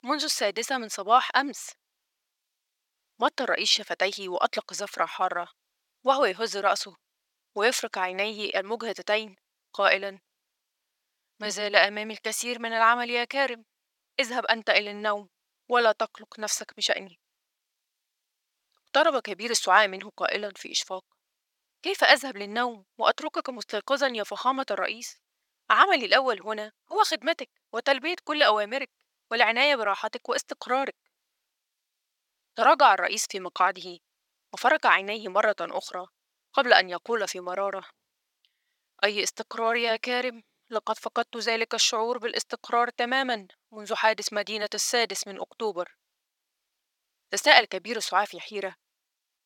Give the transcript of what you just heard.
منذ السادسة من صباح أمس." مط الرئيس شفتيه وأطلق زفرة حارة وهو يهز رأسه. ويفرك عينيه المجهدتين قائلا: مازال زال أمامي الكثير من العمل يا كارم، اذهب أنت إلى النوم ولا تقلق نفسك بشأني". اقترب كبير السعاء منه قائلا في إشفاق: "كيف أذهب للنوم وأتركك مستيقظا يا فخامة الرئيس؟ عملي الأول هنا هو خدمتك وتلبية كل أوامرك والعناية براحتك واستقرارك". تراجع الرئيس في مقعده وفرك عينيه مرة أخرى قبل ان يقول في مراره اي استقرار يا كارم لقد فقدت ذلك الشعور بالاستقرار تماما منذ حادث مدينه السادس من اكتوبر تساءل كبير في حيره